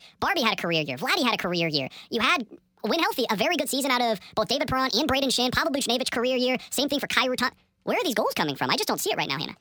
Barbie had a career year. Vladdy had a career year. You had Win Healthy, a very good season out of both David Perron and Braden Shin. Pavel Buchnevich career year. Same thing for Kai Ton. Where are these goals coming from? I just don't see it right now, Hannah.